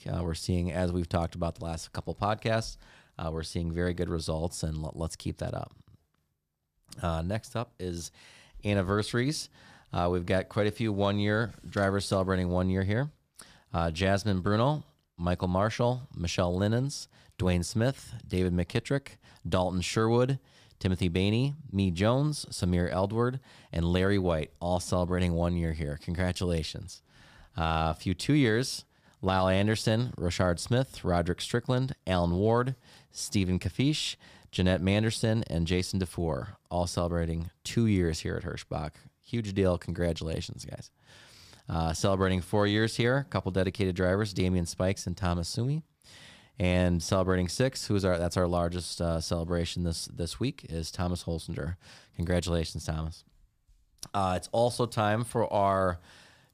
Uh, we're seeing as we've talked about the last couple podcasts, uh, we're seeing very good results, and l- let's keep that up. Uh, next up is anniversaries. Uh, we've got quite a few one-year drivers celebrating one year here. Uh, Jasmine Bruno. Michael Marshall, Michelle Linens, Dwayne Smith, David McKittrick, Dalton Sherwood, Timothy Bainey, Me Jones, Samir Eldward, and Larry White, all celebrating one year here. Congratulations. A uh, few two years, Lyle Anderson, Rashard Smith, Roderick Strickland, Alan Ward, Stephen Kafish, Jeanette Manderson, and Jason DeFour all celebrating two years here at Hirschbach. Huge deal. Congratulations, guys uh celebrating 4 years here a couple of dedicated drivers Damian Spikes and Thomas Sumi and celebrating 6 who is our that's our largest uh, celebration this this week is Thomas Holsinger. congratulations Thomas uh it's also time for our